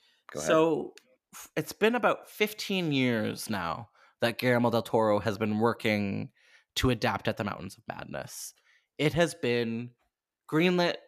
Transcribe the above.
Go ahead. So it's been about fifteen years now that Guillermo del Toro has been working to adapt at the mountains of madness. It has been greenlit